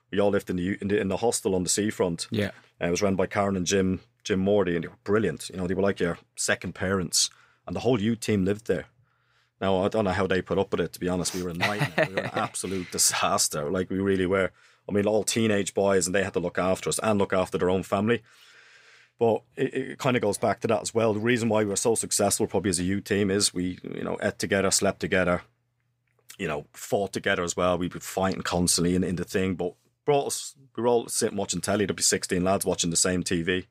We all lived in the in the, in the hostel on the seafront. Yeah. And it was run by Karen and Jim, Jim Mordy. And they were brilliant. You know, they were like your second parents. And the whole youth team lived there. Now, I don't know how they put up with it, to be honest. We were a nightmare. we were an absolute disaster. Like, we really were. I mean all teenage boys and they had to look after us and look after their own family but it, it kind of goes back to that as well the reason why we were so successful probably as a youth team is we you know ate together slept together you know fought together as well we'd be fighting constantly in, in the thing but Brought us, we were all sitting watching telly. There'd be 16 lads watching the same TV.